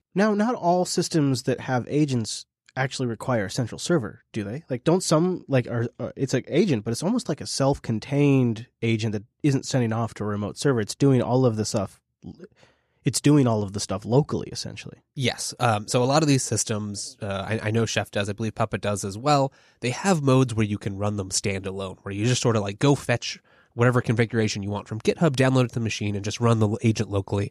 Now, not all systems that have agents actually require a central server, do they? Like, don't some like are, uh, it's an like agent, but it's almost like a self-contained agent that isn't sending off to a remote server. It's doing all of the stuff. Li- it's doing all of the stuff locally essentially yes um, so a lot of these systems uh, I, I know chef does i believe puppet does as well they have modes where you can run them standalone where you just sort of like go fetch whatever configuration you want from github download it to the machine and just run the agent locally